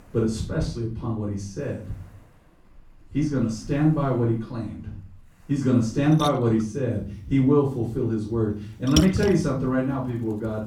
but especially upon what he said. he's going to stand by what he claimed. He's going to stand by what he said. He will fulfill his word. And let me tell you something right now, people of God.